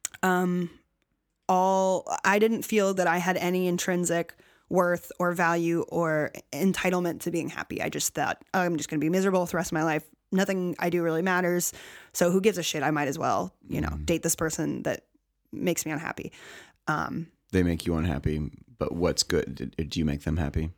Um, all I didn't feel that I had any intrinsic Worth or value or entitlement to being happy. I just thought oh, I'm just going to be miserable for the rest of my life. Nothing I do really matters. So who gives a shit? I might as well, you know, mm. date this person that makes me unhappy. Um, they make you unhappy, but what's good? Do you make them happy?